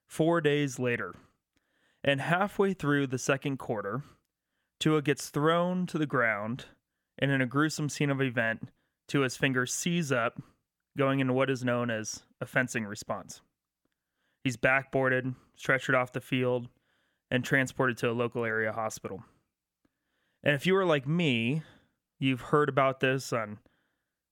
four days later. And halfway through the second quarter, Tua gets thrown to the ground. And in a gruesome scene of event, Tua's fingers seize up, going into what is known as a fencing response he's backboarded, stretchered off the field, and transported to a local area hospital. and if you are like me, you've heard about this on